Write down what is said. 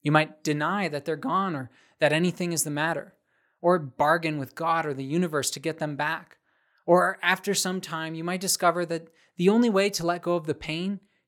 you might deny that they're gone or that anything is the matter, or bargain with God or the universe to get them back. Or after some time, you might discover that the only way to let go of the pain